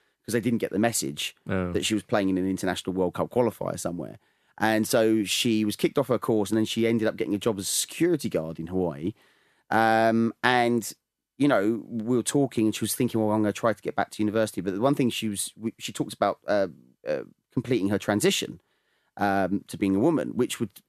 because they didn't get the message no. that she was playing in an international World Cup qualifier somewhere, and so she was kicked off her course, and then she ended up getting a job as a security guard in Hawaii. Um, and you know we were talking, and she was thinking, well, I'm going to try to get back to university. But the one thing she was she talked about uh, uh, completing her transition um, to being a woman, which would